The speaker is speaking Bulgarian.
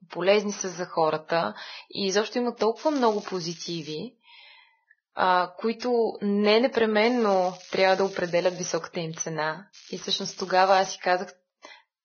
полезни са за хората и изобщо има толкова много позитиви. Uh, които не непременно трябва да определят високата им цена. И всъщност тогава аз си казах,